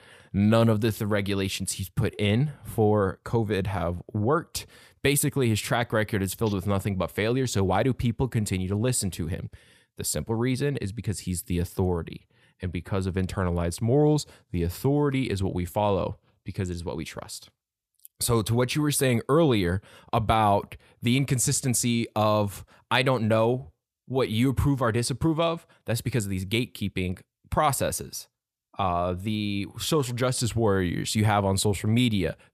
None of the regulations he's put in for COVID have worked. Basically his track record is filled with nothing but failure. So why do people continue to listen to him? The simple reason is because he's the authority. And because of internalized morals, the authority is what we follow because it is what we trust. So to what you were saying earlier about the inconsistency of I don't know what you approve or disapprove of, that's because of these gatekeeping processes. Uh, the social justice warriors you have on social media,